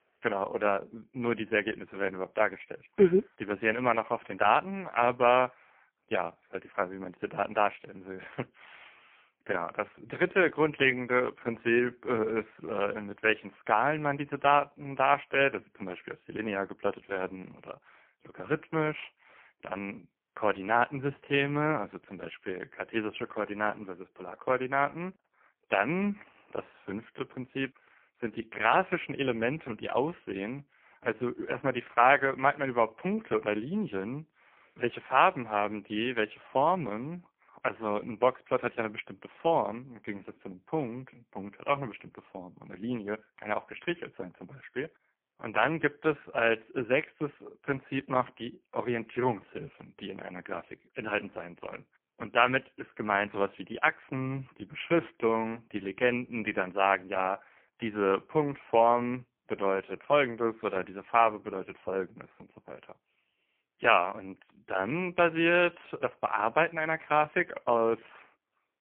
Genau, oder nur diese Ergebnisse werden überhaupt dargestellt. Mhm. Die basieren immer noch auf den Daten, aber ja, ist halt die Frage, wie man diese Daten darstellen will. genau, das dritte grundlegende Prinzip ist, mit welchen Skalen man diese Daten darstellt, also zum Beispiel, ob sie linear geplottet werden oder logarithmisch, dann Koordinatensysteme, also zum Beispiel kartesische Koordinaten versus Polarkoordinaten. Dann das fünfte Prinzip sind die grafischen Elemente und die Aussehen. Also erstmal die Frage: Meint man überhaupt Punkte oder Linien? Welche Farben haben die? Welche Formen? Also ein Boxplot hat ja eine bestimmte Form, im Gegensatz zu einem Punkt. Ein Punkt hat auch eine bestimmte Form. Und eine Linie kann ja auch gestrichelt sein, zum Beispiel. Und dann gibt es als sechstes Prinzip noch die Orientierungshilfen, die in einer Grafik enthalten sein sollen. Und damit ist gemeint sowas wie die Achsen, die Beschriftung, die Legenden, die dann sagen: Ja, diese Punktform bedeutet folgendes oder diese Farbe bedeutet folgendes und so weiter. Ja, und dann basiert das Bearbeiten einer Grafik aus